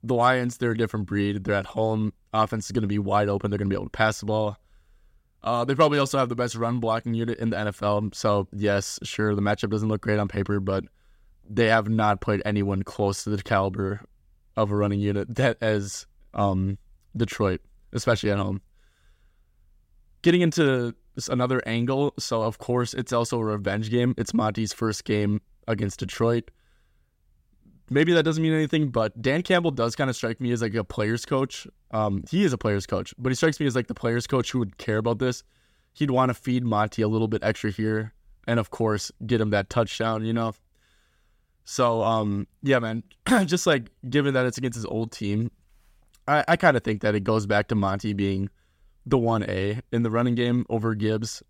The Lions—they're a different breed. They're at home. Offense is going to be wide open. They're going to be able to pass the ball. Uh, they probably also have the best run blocking unit in the NFL. So yes, sure, the matchup doesn't look great on paper, but they have not played anyone close to the caliber of a running unit that as um, Detroit, especially at home. Getting into another angle, so of course it's also a revenge game. It's Monty's first game against Detroit maybe that doesn't mean anything but dan campbell does kind of strike me as like a player's coach um, he is a player's coach but he strikes me as like the player's coach who would care about this he'd want to feed monty a little bit extra here and of course get him that touchdown you know so um, yeah man just like given that it's against his old team I, I kind of think that it goes back to monty being the one a in the running game over gibbs